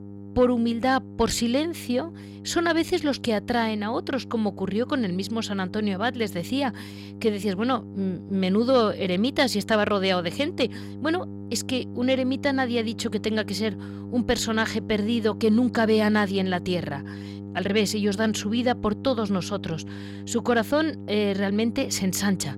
Por humildad, por silencio, son a veces los que atraen a otros, como ocurrió con el mismo San Antonio Abad, les decía, que decías, bueno, menudo eremita, si estaba rodeado de gente. Bueno, es que un eremita nadie ha dicho que tenga que ser un personaje perdido que nunca vea a nadie en la tierra. Al revés, ellos dan su vida por todos nosotros. Su corazón eh, realmente se ensancha,